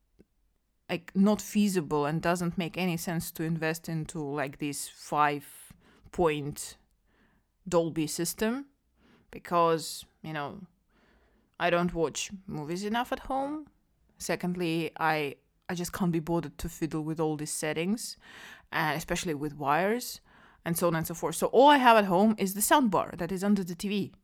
like, not feasible and doesn't make any sense to invest into, like, this five-point Dolby system, because, you know, I don't watch movies enough at home. Secondly, I, I just can't be bothered to fiddle with all these settings, uh, especially with wires, and so on and so forth. So all I have at home is the soundbar that is under the TV,